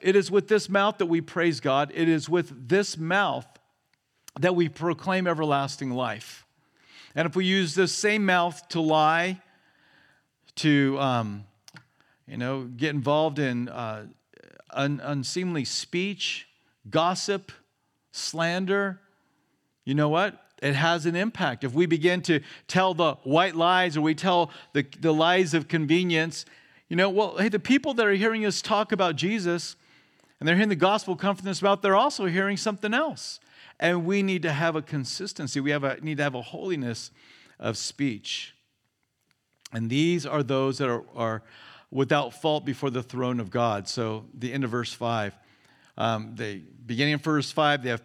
it is with this mouth that we praise God. It is with this mouth that we proclaim everlasting life. And if we use this same mouth to lie, to um, you know, get involved in uh, un- unseemly speech, gossip, slander, you know what? It has an impact. If we begin to tell the white lies or we tell the, the lies of convenience, you know, well, hey, the people that are hearing us talk about Jesus and they're hearing the gospel come from this about, they're also hearing something else. And we need to have a consistency. We have a need to have a holiness of speech. And these are those that are, are without fault before the throne of God. So the end of verse five. Um, they beginning of verse five, they have